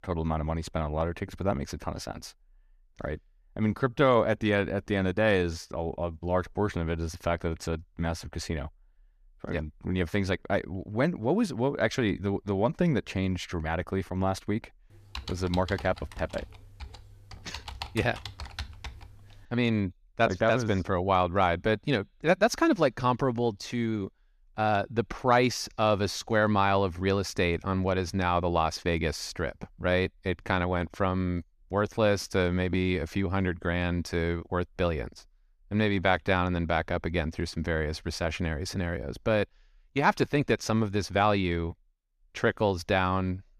total amount of money spent on lottery tickets, but that makes a ton of sense, right? I mean, crypto at the at the end of the day is a, a large portion of it is the fact that it's a massive casino. Right. Yeah, when you have things like I when what was what actually the the one thing that changed dramatically from last week was the market cap of Pepe. yeah, I mean that's, like that that's was... been for a wild ride but you know that, that's kind of like comparable to uh, the price of a square mile of real estate on what is now the las vegas strip right it kind of went from worthless to maybe a few hundred grand to worth billions and maybe back down and then back up again through some various recessionary scenarios but you have to think that some of this value trickles down